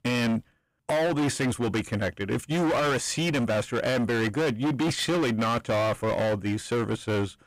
and all these things will be connected. If you are a seed investor and very good, you'd be silly not to offer all these services